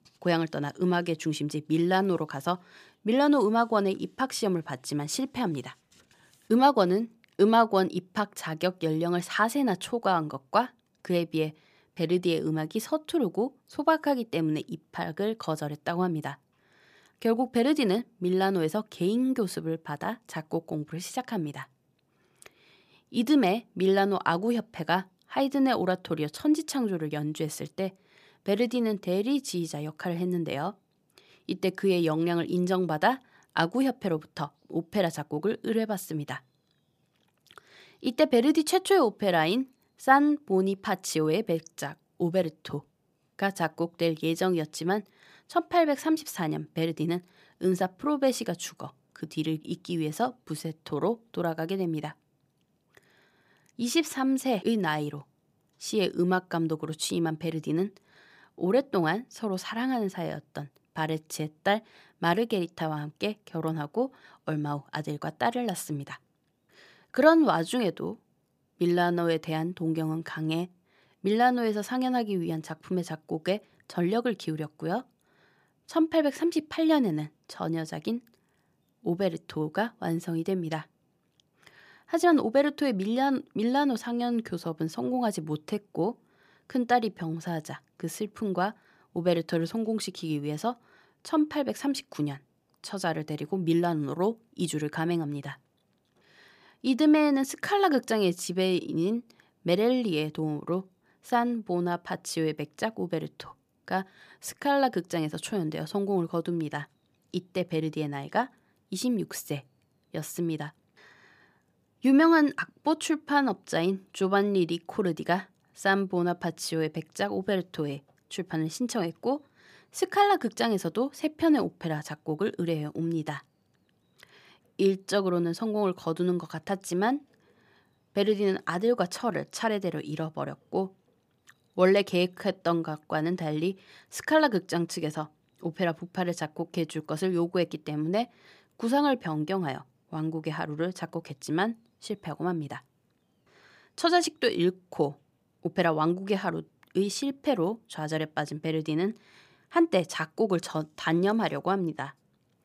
고향을 떠나 음악의 중심지 밀라노로 가서 밀라노 음악원의 입학 시험을 받지만 실패합니다. 음악원은 음악원 입학 자격 연령을 4세나 초과한 것과 그에 비해 베르디의 음악이 서투르고 소박하기 때문에 입학을 거절했다고 합니다. 결국 베르디는 밀라노에서 개인교습을 받아 작곡 공부를 시작합니다. 이듬해 밀라노 아구 협회가 하이든의 오라토리오 천지창조를 연주했을 때 베르디는 대리 지휘자 역할을 했는데요. 이때 그의 역량을 인정받아 아구 협회로부터 오페라 작곡을 의뢰받습니다. 이때 베르디 최초의 오페라인 산 보니 파치오의 백작 오베르토가 작곡될 예정이었지만 1834년 베르디는 은사 프로베시가 죽어 그 뒤를 잇기 위해서 부세토로 돌아가게 됩니다. 23세의 나이로 시의 음악 감독으로 취임한 베르디는 오랫동안 서로 사랑하는 사이였던 바레치의 딸 마르게리타와 함께 결혼하고 얼마 후 아들과 딸을 낳습니다. 그런 와중에도 밀라노에 대한 동경은 강해 밀라노에서 상연하기 위한 작품의 작곡에 전력을 기울였고요. 1838년에는 전여작인 오베르토가 완성이 됩니다. 하지만 오베르토의 밀라노, 밀라노 상연 교섭은 성공하지 못했고 큰딸이 병사하자 그 슬픔과 오베르토를 성공시키기 위해서 1839년 처자를 데리고 밀라노로 이주를 감행합니다. 이듬해는 에 스칼라 극장의 지배인인 메렐리의 도움으로 산 보나 파치오의 맥작 오베르토가 스칼라 극장에서 초연되어 성공을 거둡니다. 이때 베르디의 나이가 26세 였습니다. 유명한 악보 출판업자인 조반니 리코르디가 쌈 보나파치오의 백작 오베르토에 출판을 신청했고, 스칼라 극장에서도 세 편의 오페라 작곡을 의뢰해 옵니다. 일적으로는 성공을 거두는 것 같았지만, 베르디는 아들과 철을 차례대로 잃어버렸고, 원래 계획했던 것과는 달리, 스칼라 극장 측에서 오페라 부파를 작곡해 줄 것을 요구했기 때문에, 구상을 변경하여 왕국의 하루를 작곡했지만, 실패하고 맙니다. 처자식도 잃고 오페라 왕국의 하루의 실패로 좌절에 빠진 베르디는 한때 작곡을 단념하려고 합니다.